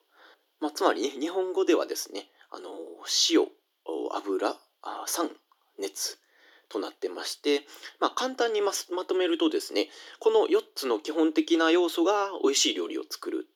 、まあ、つまり、ね、日本語ではですね、あのー、塩油あ酸熱となってまして、まあ、簡単にま,まとめるとですね、この4つの基本的な要素が美味しい料理を作るっ